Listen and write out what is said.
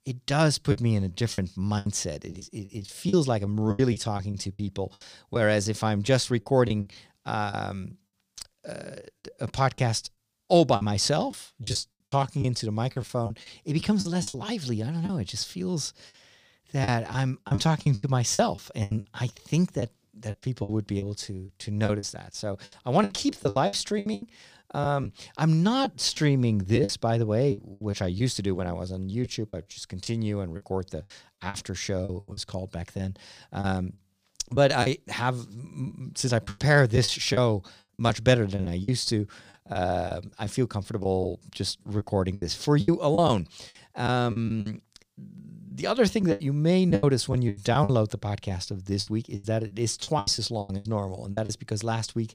it does put me in a different mindset. It is, it feels like I'm really talking to people, whereas if I'm just recording um, uh, a podcast all by myself, just talking into the microphone, it becomes less lively. I don't know. It just feels that I'm I'm talking to myself, and I think that. That people would be able to to notice that. So I want to keep the live streaming. Um, I'm not streaming this, by the way, which I used to do when I was on YouTube. I just continue and record the after show it was called back then. Um, but I have since I prepare this show much better than I used to. Uh, I feel comfortable just recording this for you alone. Um, the other thing that you may notice when you download the podcast of this week is that it is twice as long as normal, and that is because last week